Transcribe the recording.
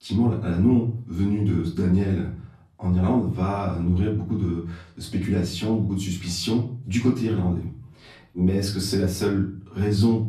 la, la non venue de Daniel en Irlande va nourrir beaucoup de, de spéculations, beaucoup de suspicions du côté irlandais. Mais est-ce que c'est la seule raison